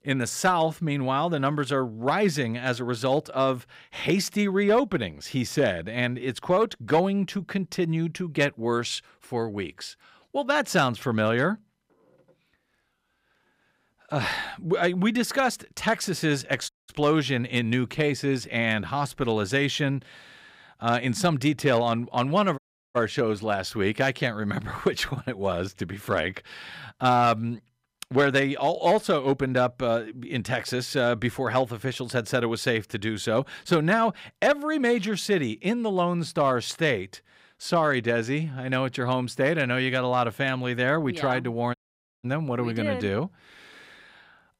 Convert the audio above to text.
in the south meanwhile the numbers are rising as a result of hasty reopenings he said and it's quote going to continue to get worse for weeks well that sounds familiar uh, we discussed texas's explosion in new cases and hospitalization uh, in some detail, on, on one of our shows last week, I can't remember which one it was, to be frank, um, where they all also opened up uh, in Texas uh, before health officials had said it was safe to do so. So now, every major city in the Lone Star State, sorry, Desi, I know it's your home state. I know you got a lot of family there. We yeah. tried to warn them. What are we, we going to do?